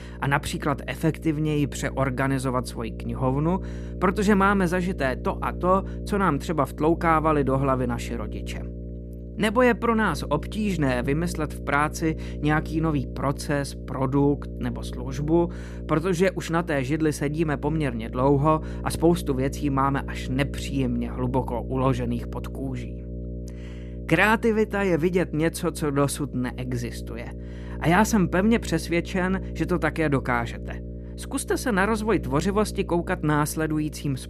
a například efektivněji přeorganizovat svoji knihovnu, protože máme zažité to a to, co nám třeba vtloukávali do hlavy naši rodiče. Nebo je pro nás obtížné vymyslet v práci nějaký nový proces, produkt nebo službu, protože už na té židli sedíme poměrně dlouho a spoustu věcí máme až nepříjemně hluboko uložených pod kůží? Kreativita je vidět něco, co dosud neexistuje. A já jsem pevně přesvědčen, že to také dokážete. Zkuste se na rozvoj tvořivosti koukat následujícím